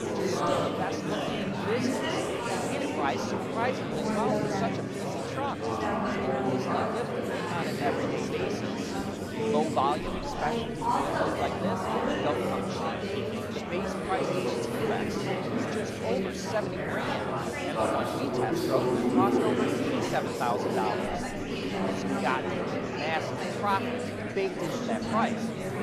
which is still the best looking in the business and it rides surprisingly well for such a beefy truck you can easily live with it on an everyday basis low volume specialty vehicles like this don't come cheap the base price of the T-Rex is just over 70 grand and the one we test drove cost over $87,000 there's got to be massive profits baked into that price